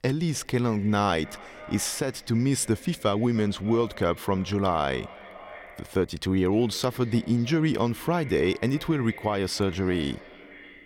Elise Kellong Knight is set to miss the FIFA Women's World Cup from July. The 32 year old suffered the injury on Friday and it will require surgery.